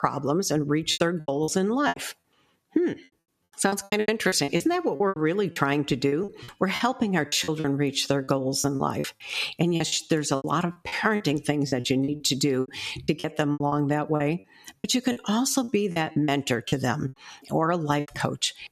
and reach their goals in life. Hmm, sounds kind of interesting. Isn't that what we're really trying to do? We're helping our children reach their goals in life. And yes, there's a lot of parenting things that you need to do to get them along that way, but you can also be that mentor to them or a life coach